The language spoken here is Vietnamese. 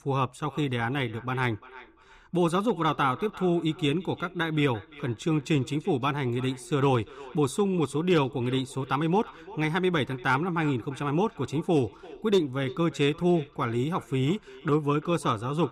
phù hợp sau khi đề án này được ban hành. Bộ Giáo dục và Đào tạo tiếp thu ý kiến của các đại biểu, khẩn trương trình Chính phủ ban hành nghị định sửa đổi, bổ sung một số điều của nghị định số 81 ngày 27 tháng 8 năm 2021 của Chính phủ quy định về cơ chế thu, quản lý học phí đối với cơ sở giáo